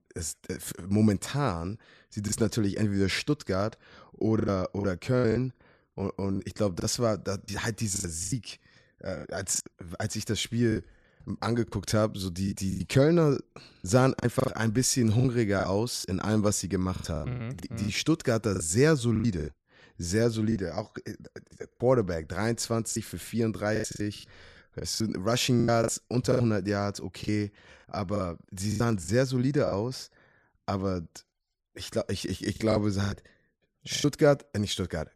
ist, äh, momentan sieht es natürlich entweder Stuttgart oder, oder Köln und, und ich glaube, das war halt dieser Sieg, äh, als, als ich das Spiel angeguckt habe, so die die die Kölner sahen einfach ein bisschen hungriger aus in allem was sie gemacht haben. Mhm. Die die Stuttgarter sehr solide, sehr solide. Auch der Quarterback 23 für 34, weißt du, Rushing Yards unter 100 Yards, okay, aber sie sahen sehr solide aus. Aber ich, glaub, ich, ich, ich glaube es ist halt Stuttgart, ja. nicht Stuttgart,